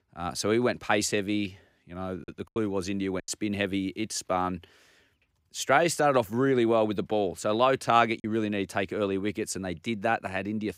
Uh, so he went pace heavy. You know, the, the clue was India went spin heavy. It spun. Australia started off really well with the ball. So low target, you really need to take early wickets. And they did that. They had India